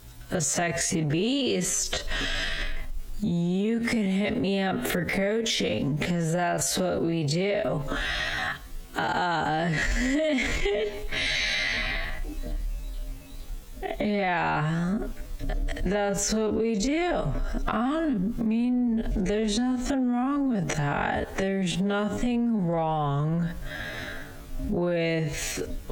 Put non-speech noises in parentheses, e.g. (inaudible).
a sexy beast. You can hit me up for coaching because that's what we do. Uh, (laughs) yeah, that's what we do. I mean, there's nothing wrong with that. There's nothing wrong with